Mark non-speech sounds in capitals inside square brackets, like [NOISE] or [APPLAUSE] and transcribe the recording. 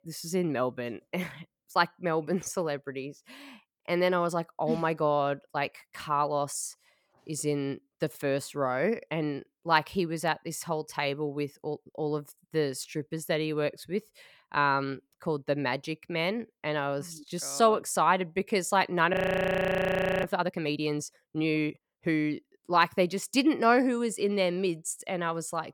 This was in Melbourne. [LAUGHS] it's like Melbourne celebrities. And then I was like, oh my god! Like Carlos is in the first row, and. Like he was at this whole table with all, all of the strippers that he works with, um, called the Magic Men. And I was oh just God. so excited because, like, none of the other comedians knew who, like, they just didn't know who was in their midst. And I was